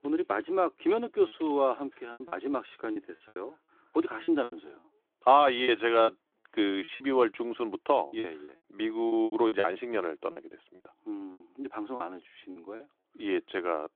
오늘이 마지막 김현욱 교수와 함께하는 마지막 시간이 됐어요. 어디 가신다면서요? 아, 예, 제가 그 12월 중순부터 예, 예. 미국으로 이제 안식년을 떠나게 됐습니다. 근데 음, 방송 안 해주시는 거예요? 예, 제가